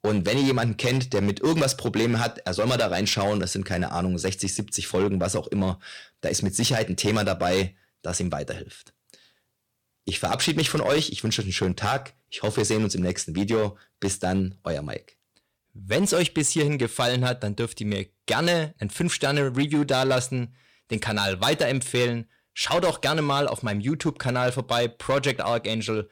und wenn ihr jemanden kennt, der mit irgendwas Probleme hat, er soll mal da reinschauen, das sind keine Ahnung 60, 70 Folgen, was auch immer, da ist mit Sicherheit ein Thema dabei. Das ihm weiterhilft. Ich verabschiede mich von euch. Ich wünsche euch einen schönen Tag. Ich hoffe, wir sehen uns im nächsten Video. Bis dann, euer Mike. Wenn es euch bis hierhin gefallen hat, dann dürft ihr mir gerne ein 5-Sterne-Review dalassen, den Kanal weiterempfehlen. Schaut auch gerne mal auf meinem YouTube-Kanal vorbei, Project Archangel.